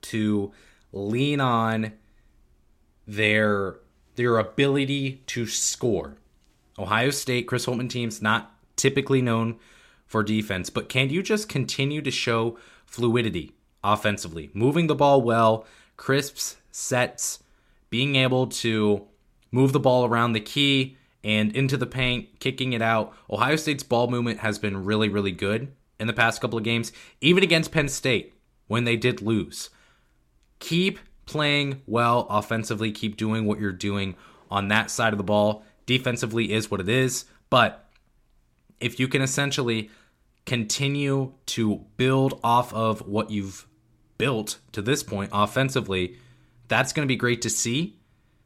to lean on their their ability to score Ohio State Chris Holtman teams not typically known for defense but can you just continue to show fluidity offensively moving the ball well crisps sets, being able to move the ball around the key and into the paint, kicking it out. Ohio State's ball movement has been really, really good in the past couple of games, even against Penn State when they did lose. Keep playing well offensively, keep doing what you're doing on that side of the ball. Defensively is what it is. But if you can essentially continue to build off of what you've built to this point offensively, that's going to be great to see.